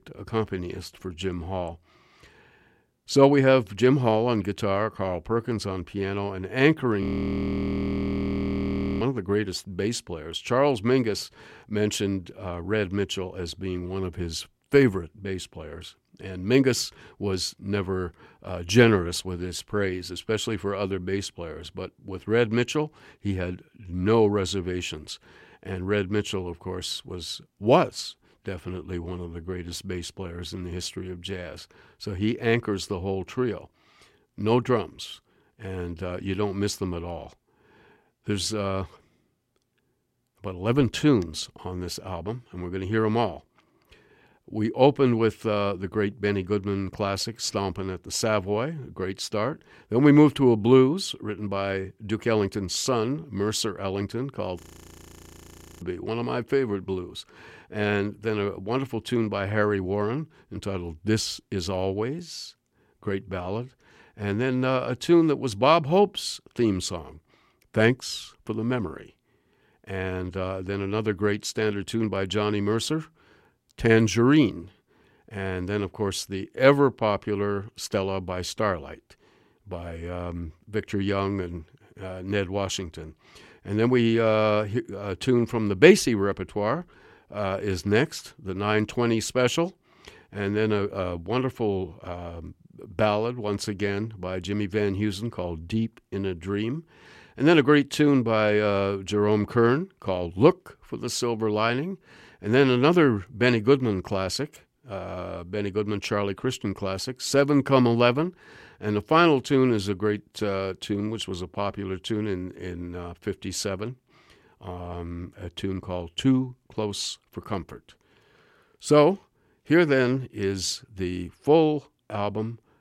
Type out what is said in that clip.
accompanist for jim hall so we have jim hall on guitar carl perkins on piano and anchoring one of the greatest bass players charles mingus mentioned uh, red mitchell as being one of his favorite bass players and mingus was never uh, generous with his praise, especially for other bass players. But with Red Mitchell, he had no reservations. And Red Mitchell, of course, was was definitely one of the greatest bass players in the history of jazz. So he anchors the whole trio. No drums, and uh, you don't miss them at all. There's uh, about 11 tunes on this album, and we're going to hear them all we opened with uh, the great benny goodman classic stompin' at the savoy, a great start. then we moved to a blues written by duke ellington's son, mercer ellington, called be, one of my favorite blues. and then a wonderful tune by harry warren entitled this is always, great ballad. and then uh, a tune that was bob hope's theme song, thanks for the memory. and uh, then another great standard tune by johnny mercer. Tangerine, and then of course the ever popular Stella by Starlight, by um, Victor Young and uh, Ned Washington, and then we uh, a tune from the Basie repertoire uh, is next, the 920 special, and then a, a wonderful uh, ballad once again by Jimmy Van Heusen called Deep in a Dream, and then a great tune by uh, Jerome Kern called Look for the Silver Lining. And then another Benny Goodman classic, uh, Benny Goodman Charlie Christian classic, Seven Come Eleven. And the final tune is a great uh, tune, which was a popular tune in, in uh, '57, um, a tune called Too Close for Comfort. So here then is the full album,